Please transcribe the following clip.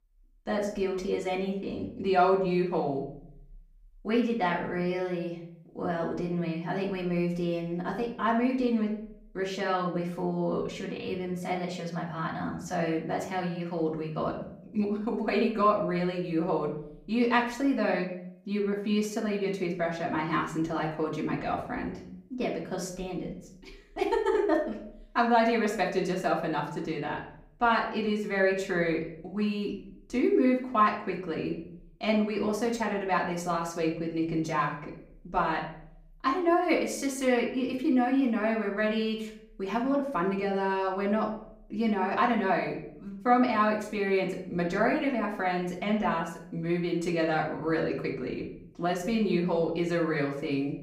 that's guilty as anything. The old U-Haul. We did that really. Well, didn't we? I think we moved in. I think I moved in with Rochelle before she would even say that she was my partner. So that's how you hauled we got. we got really you hauled. You actually, though, you refused to leave your toothbrush at my house until I called you my girlfriend. Yeah, because standards. I'm glad you respected yourself enough to do that. But it is very true. We do move quite quickly. And we also chatted about this last week with Nick and Jack. But I don't know. It's just a if you know, you know. We're ready. We have a lot of fun together. We're not, you know. I don't know. From our experience, majority of our friends and us move in together really quickly. Lesbian U haul is a real thing.